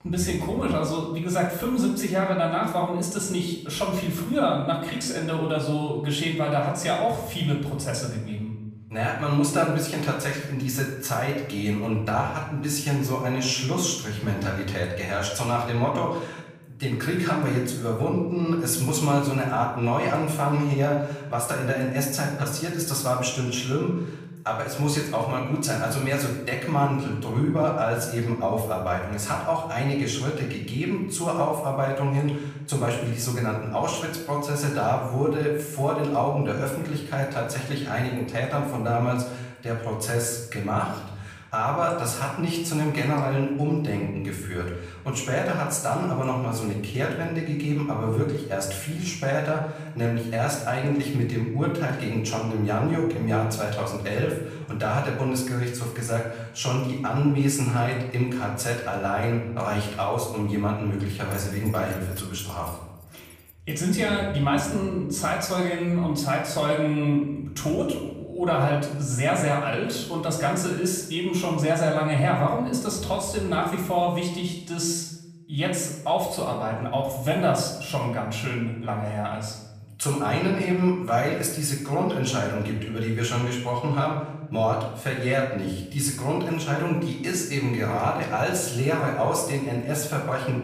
ein bisschen komisch. Also, wie gesagt, 75 Jahre danach, warum ist das nicht schon viel früher, nach Kriegsende oder so geschehen? Weil da hat es ja auch viele Prozesse gegeben. Naja, man muss da ein bisschen tatsächlich in diese Zeit gehen. Und da hat ein bisschen so eine Schlussstrichmentalität geherrscht. So nach dem Motto: Den Krieg haben wir jetzt überwunden. Es muss mal so eine Art Neuanfang her. Was da in der NS-Zeit passiert ist, das war bestimmt schlimm. Aber es muss jetzt auch mal gut sein. Also mehr so Deckmantel drüber als eben Aufarbeitung. Es hat auch einige Schritte gegeben zur Aufarbeitung hin. Zum Beispiel die sogenannten Auschwitz-Prozesse. Da wurde vor den Augen der Öffentlichkeit tatsächlich einigen Tätern von damals der Prozess gemacht aber das hat nicht zu einem generellen Umdenken geführt. Und später hat es dann aber nochmal so eine Kehrtwende gegeben, aber wirklich erst viel später, nämlich erst eigentlich mit dem Urteil gegen John Demjanjuk im Jahr 2011. Und da hat der Bundesgerichtshof gesagt, schon die Anwesenheit im KZ allein reicht aus, um jemanden möglicherweise wegen Beihilfe zu bestrafen. Jetzt sind ja die meisten Zeitzeuginnen und Zeitzeugen tot oder halt sehr, sehr alt und das Ganze ist eben schon sehr, sehr lange her. Warum ist es trotzdem nach wie vor wichtig, das jetzt aufzuarbeiten, auch wenn das schon ganz schön lange her ist? Zum einen eben, weil es diese Grundentscheidung gibt, über die wir schon gesprochen haben. Mord verjährt nicht. Diese Grundentscheidung, die ist eben gerade als Lehre aus den NS-Verbrechen